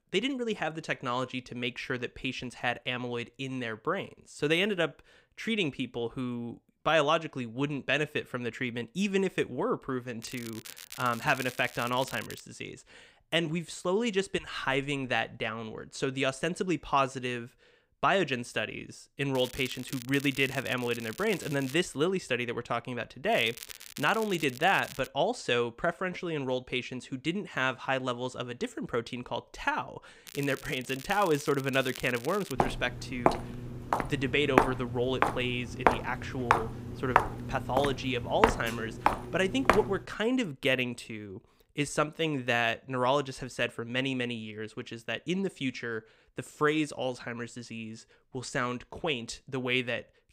they didn't really have the technology to make sure that patients had amyloid in their brains. So, they ended up treating people who biologically wouldn't benefit from the treatment, even if it were proven to um, have an effect on Alzheimer's disease. And we've slowly just been hiving that downward. So, the ostensibly positive biogen studies enrolled patients who really did have amyloid in their brains. And then, this Lilly study that we're talking about today not only did that, but also preferentially enrolled patients who didn't have high levels of a different protein called tau in their brains. And tau is sort of another can of worms with respect to the debate over the role it plays in the actual sort of pathology of Alzheimer's. But I think what we're kind of getting to. Is something that neurologists have said for many, many years, which is that in the future, the phrase Alzheimer's disease will sound quaint the way that